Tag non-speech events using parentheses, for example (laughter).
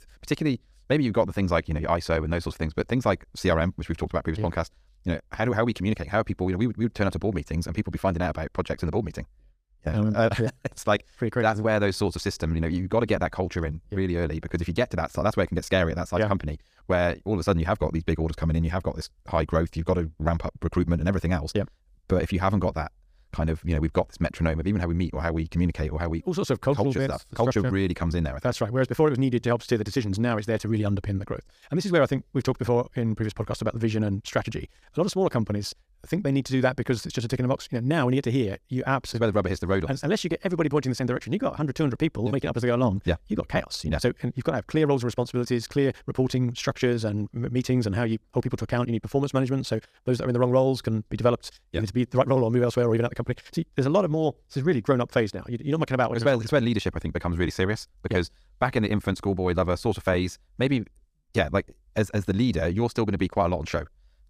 particularly, maybe you've got the things like, you know, your ISO and those sorts of things, but things like CRM, which we've talked about previous yeah. podcast, you know, how do, how are we communicating? How are people, you know, we would, we would turn up to board meetings and people would be finding out about projects in the board meeting. Um, (laughs) it's like pretty that's where those sorts of system you know you've got to get that culture in yeah. really early because if you get to that side, that's where it can get scary at that size yeah. of company where all of a sudden you have got these big orders coming in you have got this high growth you've got to ramp up recruitment and everything else yeah. but if you haven't got that Kind of, you know, we've got this metronome of even how we meet or how we communicate or how we all sorts of cultural culture bits, stuff. Culture structure. really comes in there. I think. That's right. Whereas before it was needed to help steer the decisions, now it's there to really underpin the growth. And this is where I think we've talked before in previous podcasts about the vision and strategy. A lot of smaller companies think they need to do that because it's just a tick in the box you know now when you get to here you apps is where the rubber hits the road and, unless you get everybody pointing the same direction you've got 100 200 people yeah. making it up as they go along yeah you've got chaos you know yeah. so and you've got to have clear roles and responsibilities clear reporting structures and m- meetings and how you hold people to account you need performance management so those that are in the wrong roles can be developed yeah. either to be the right role or move elsewhere or even out the company see there's a lot of more this is really grown up phase now. You're you not know mucking about. It's where, it's where leadership, I think, becomes really serious because yeah. back in the infant schoolboy lover sort of phase, maybe yeah, like as as the leader, you're still going to be quite a lot on show.